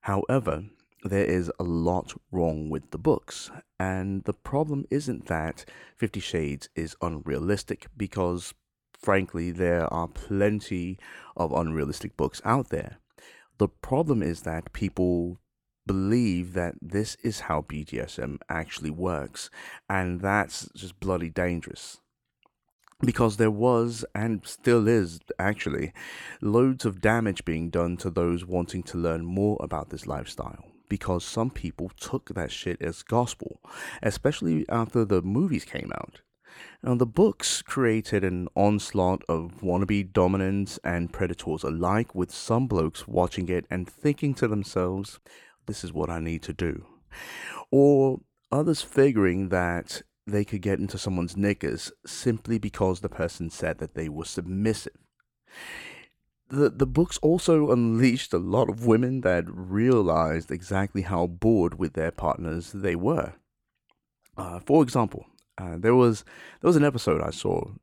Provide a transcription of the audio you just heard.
However, there is a lot wrong with the books and the problem isn't that 50 Shades is unrealistic because frankly there are plenty of unrealistic books out there. The problem is that people Believe that this is how BDSM actually works, and that's just bloody dangerous, because there was and still is actually loads of damage being done to those wanting to learn more about this lifestyle, because some people took that shit as gospel, especially after the movies came out. Now the books created an onslaught of wannabe dominants and predators alike, with some blokes watching it and thinking to themselves. This is what I need to do, or others figuring that they could get into someone's niggers simply because the person said that they were submissive. The the books also unleashed a lot of women that realized exactly how bored with their partners they were. Uh, for example, uh, there was there was an episode I saw